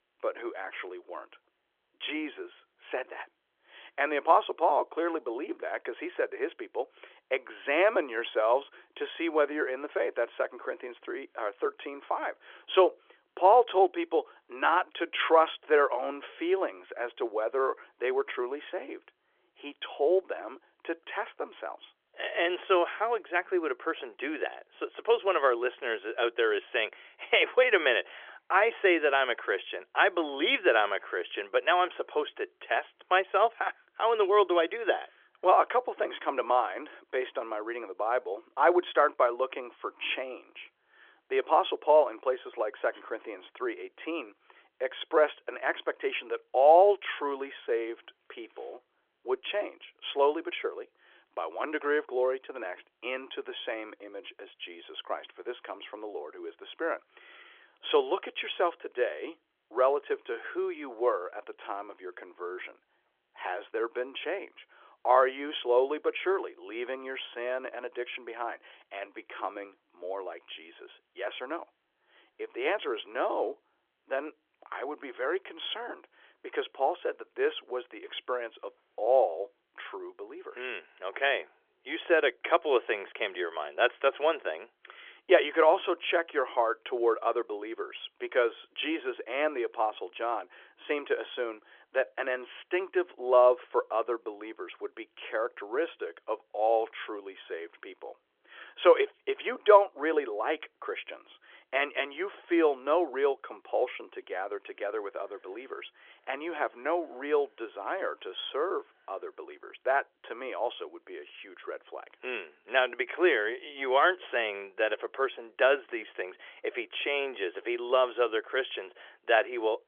but who actually weren't. Jesus said that and the apostle Paul clearly believed that because he said to his people examine yourselves to see whether you're in the faith that's second corinthians 3, or 13, 5. so paul told people not to trust their own feelings as to whether they were truly saved he told them to test themselves and so how exactly would a person do that so suppose one of our listeners out there is saying hey wait a minute I say that I'm a Christian. I believe that I'm a Christian, but now I'm supposed to test myself. How in the world do I do that? Well, a couple things come to mind based on my reading of the Bible. I would start by looking for change. The Apostle Paul in places like 2 Corinthians 3:18 expressed an expectation that all truly saved people would change, slowly but surely, by one degree of glory to the next into the same image as Jesus Christ, for this comes from the Lord who is the Spirit. So, look at yourself today relative to who you were at the time of your conversion. Has there been change? Are you slowly but surely leaving your sin and addiction behind and becoming more like Jesus? Yes or no? If the answer is no, then I would be very concerned because Paul said that this was the experience of all true believers. Mm, okay. You said a couple of things came to your mind. That's that's one thing. Yeah, you could also check your heart toward other believers because Jesus and the apostle John seem to assume that an instinctive love for other believers would be characteristic of all truly saved people so if, if you don't really like christians and, and you feel no real compulsion to gather together with other believers and you have no real desire to serve other believers that to me also would be a huge red flag. Mm. now to be clear you aren't saying that if a person does these things if he changes if he loves other christians that he will